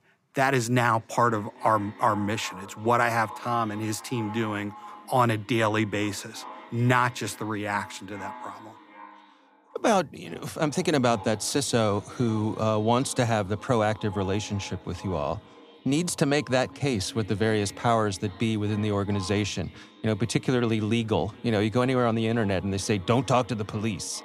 that is now part of our our mission it's what i have tom and his team doing on a daily basis not just the reaction to that problem what about you know if i'm thinking about that ciso who uh, wants to have the proactive relationship with you all needs to make that case with the various powers that be within the organization you know particularly legal you know you go anywhere on the internet and they say don't talk to the police